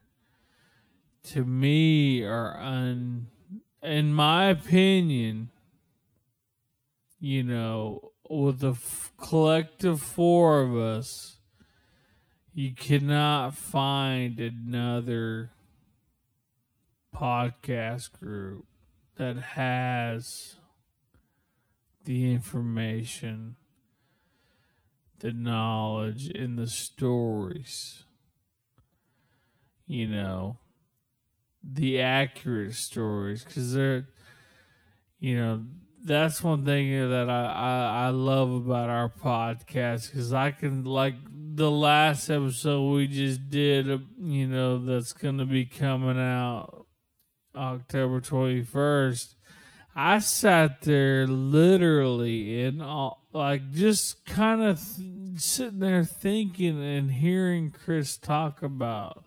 to me, or in my opinion, you know, with a f- collective four of us, you cannot find another podcast group that has the information, the knowledge, and the stories. You know, the accurate stories because they you know, that's one thing that I, I love about our podcast. Because I can, like, the last episode we just did, you know, that's going to be coming out October twenty first. I sat there literally in all, like, just kind of th- sitting there thinking and hearing Chris talk about